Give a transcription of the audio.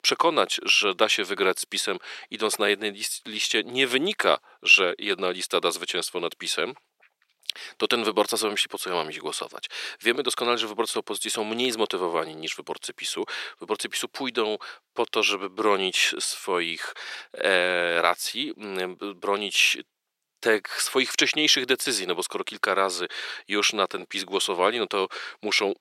przekonać, że da się wygrać z pisem, idąc na jednej li- liście, nie wynika, że jedna lista da zwycięstwo nad Pisem to ten wyborca sobie myśli, po co ja mam iść głosować. Wiemy doskonale, że wyborcy opozycji są mniej zmotywowani niż wyborcy PiSu. Wyborcy PiSu pójdą po to, żeby bronić swoich e, racji, e, bronić tych swoich wcześniejszych decyzji, no bo skoro kilka razy już na ten PiS głosowali, no to muszą